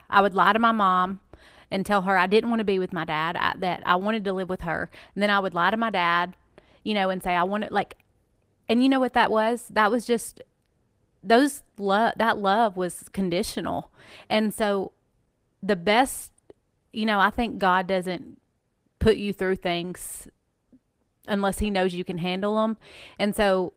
I would lie to my mom and tell her I didn't want to be with my dad, I, that I wanted to live with her. And Then I would lie to my dad, you know, and say I wanted like And you know what that was? That was just those love that love was conditional and so the best you know i think god doesn't put you through things unless he knows you can handle them and so